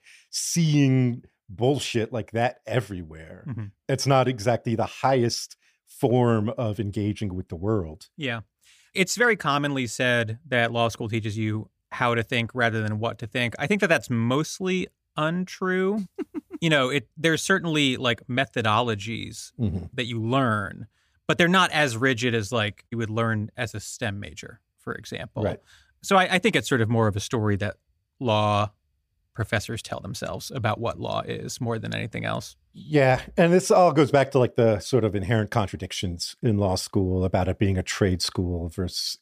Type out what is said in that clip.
seeing bullshit like that everywhere mm-hmm. It's not exactly the highest form of engaging with the world, yeah. it's very commonly said that law school teaches you how to think rather than what to think. I think that that's mostly untrue. you know it there's certainly like methodologies mm-hmm. that you learn but they're not as rigid as like you would learn as a stem major for example right. so I, I think it's sort of more of a story that law professors tell themselves about what law is more than anything else yeah and this all goes back to like the sort of inherent contradictions in law school about it being a trade school versus